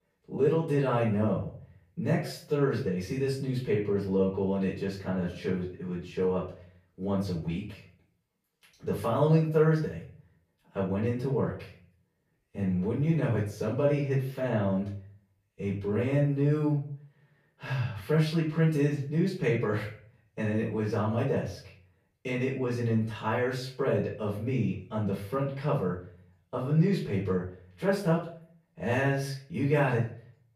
Little did I know, next Thursday, see, this newspaper is local, and it just kind of shows. It would show up once a week. The following Thursday, I went into work. And wouldn't you know it, somebody had found a brand new, freshly printed newspaper, and it was on my desk. And it was an entire spread of me on the front cover of a newspaper, dressed up as you got it,